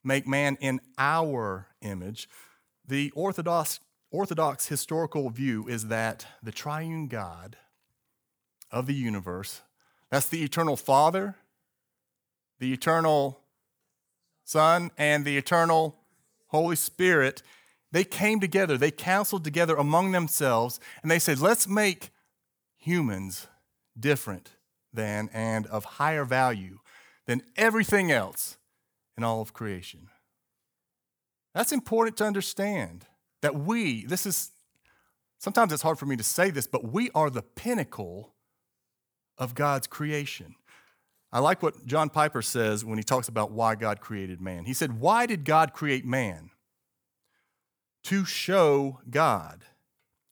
make man in our image, the orthodox, orthodox historical view is that the triune God of the universe, that's the eternal Father, the eternal Son, and the eternal Holy Spirit, they came together, they counseled together among themselves, and they said, Let's make humans different than and of higher value than everything else in all of creation that's important to understand that we this is sometimes it's hard for me to say this but we are the pinnacle of god's creation i like what john piper says when he talks about why god created man he said why did god create man to show god